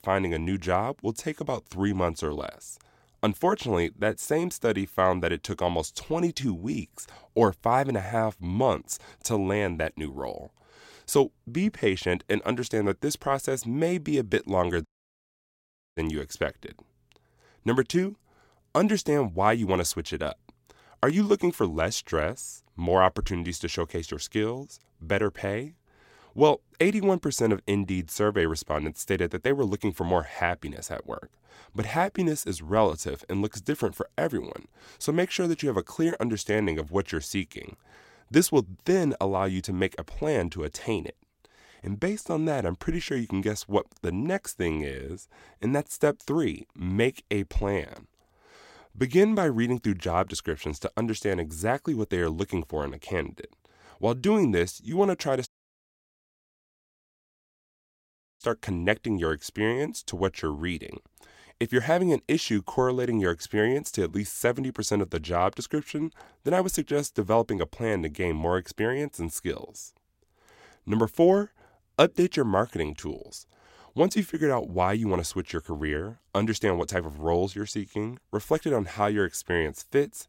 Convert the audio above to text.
finding a new job will take about three months or less. Unfortunately, that same study found that it took almost 22 weeks, or five and a half months, to land that new role. So, be patient and understand that this process may be a bit longer than you expected. Number two, understand why you want to switch it up. Are you looking for less stress, more opportunities to showcase your skills, better pay? Well, 81% of Indeed survey respondents stated that they were looking for more happiness at work. But happiness is relative and looks different for everyone, so make sure that you have a clear understanding of what you're seeking. This will then allow you to make a plan to attain it. And based on that, I'm pretty sure you can guess what the next thing is. And that's step three make a plan. Begin by reading through job descriptions to understand exactly what they are looking for in a candidate. While doing this, you want to try to start connecting your experience to what you're reading. If you're having an issue correlating your experience to at least 70% of the job description, then I would suggest developing a plan to gain more experience and skills. Number four, update your marketing tools. Once you've figured out why you want to switch your career, understand what type of roles you're seeking, reflected on how your experience fits,